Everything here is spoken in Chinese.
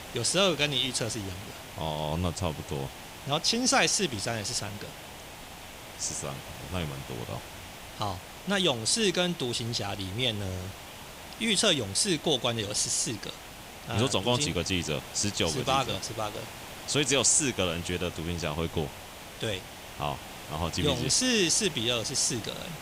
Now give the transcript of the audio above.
哦、有十二个跟你预测是一样的，哦,哦，那差不多。然后青赛四比三也是三个，1三个，43, 哦，那也蛮多的、哦。好，那勇士跟独行侠里面呢，预测勇士过关的有十四个。你说总共几个记者？十、呃、九个,个，十八个，十八个。所以只有四个人觉得独行侠会过，对，好。然后、GPG、勇士四比二是四个人